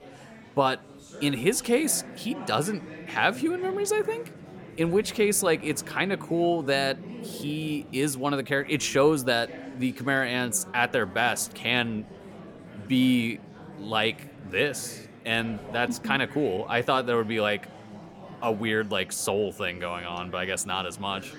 But in his case, he doesn't have human memories, I think. In which case like it's kind of cool that he is one of the characters it shows that the chimera ants at their best can be like this and that's mm-hmm. kind of cool i thought there would be like a weird like soul thing going on but i guess not as much